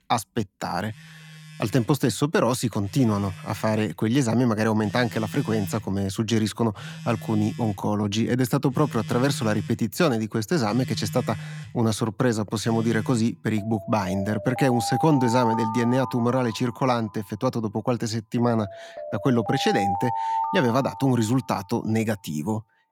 aspettare. Al tempo stesso, però, si continuano a fare quegli esami, magari aumenta anche la frequenza, come suggeriscono alcuni oncologi. Ed è stato proprio attraverso la ripetizione di questo esame che c'è stata una sorpresa, possiamo dire così, per i Bookbinder, perché un secondo esame del DNA tumorale circolante, effettuato dopo qualche settimana da quello precedente, gli aveva dato un risultato negativo